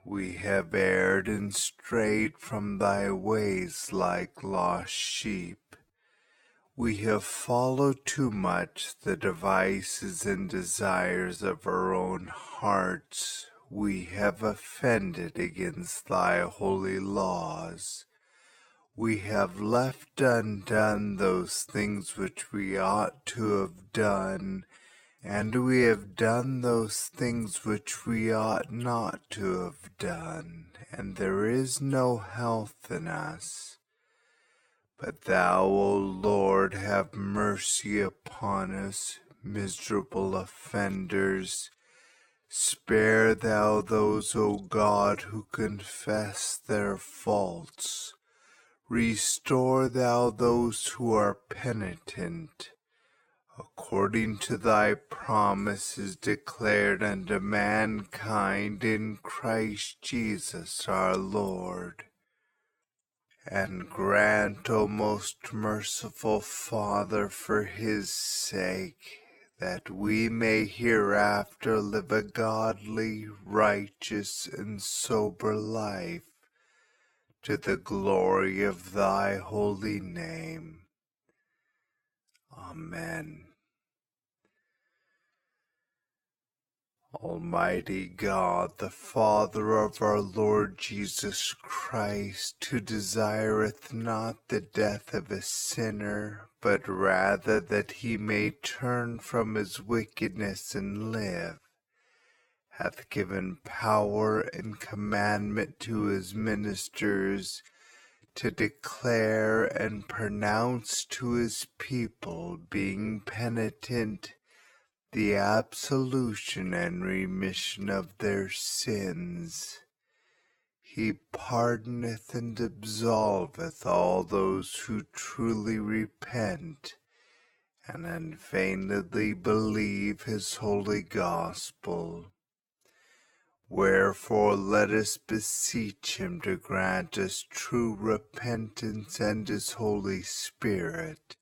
we have erred and strayed from thy ways like lost sheep. We have followed too much the devices and desires of our own hearts. We have offended against Thy holy laws. We have left undone those things which we ought to have done, and we have done those things which we ought not to have done, and there is no health in us. But Thou, O Lord, have mercy upon us, miserable offenders. Spare Thou those, O God, who confess their faults. Restore Thou those who are penitent. According to Thy promises declared unto mankind in Christ Jesus our Lord. And grant, O most merciful Father, for His sake, that we may hereafter live a godly, righteous, and sober life, to the glory of Thy holy name. Amen." Almighty God, the Father of our Lord Jesus Christ, who desireth not the death of a sinner, but rather that he may turn from his wickedness and live, hath given power and commandment to His ministers to declare and pronounce to His people, being penitent, the absolution and remission of their sins. He pardoneth and absolveth all those who truly repent, and unfeignedly believe His holy Gospel. Wherefore let us beseech Him to grant us true repentance and His Holy Spirit,